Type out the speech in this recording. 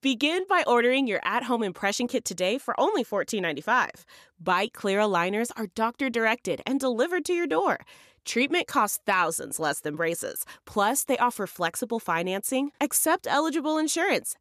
Begin by ordering your at-home impression kit today for only 14.95. BiteClear Aligners are doctor directed and delivered to your door. Treatment costs thousands less than braces, plus they offer flexible financing, accept eligible insurance,